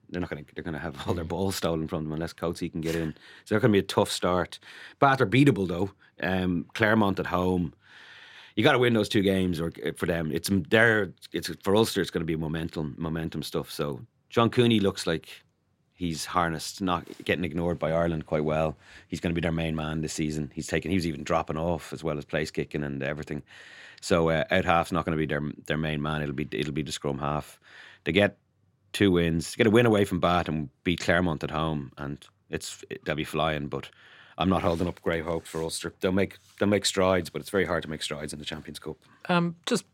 not gonna they're gonna have all their balls stolen from them unless Coatesy can get in. So they're gonna be a tough start. Bath are beatable though. Um, Claremont at home. You got to win those two games, or for them, it's their it's for Ulster. It's going to be momentum, momentum stuff. So John Cooney looks like he's harnessed, not getting ignored by Ireland quite well. He's going to be their main man this season. He's taken, he was even dropping off as well as place kicking and everything. So uh, out half not going to be their their main man. It'll be it'll be the scrum half. They get two wins, they get a win away from bat and beat Claremont at home, and it's they'll be flying. But. I'm not holding up great hope for Ulster. They'll make they make strides, but it's very hard to make strides in the Champions Cup. Um, just